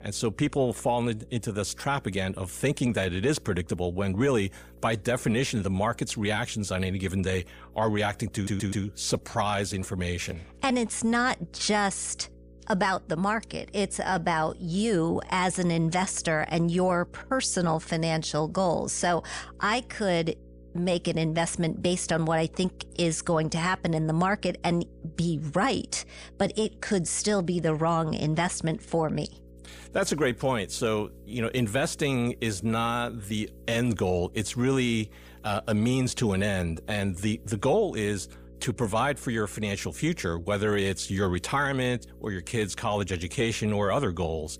And so people fall into this trap again of thinking that it is predictable when really by definition, the market's reactions on any given day are reacting to surprise information. And it's not just about the market it's about you as an investor and your personal financial goals so i could make an investment based on what i think is going to happen in the market and be right but it could still be the wrong investment for me that's a great point so you know investing is not the end goal it's really uh, a means to an end and the the goal is to provide for your financial future, whether it's your retirement or your kids' college education or other goals.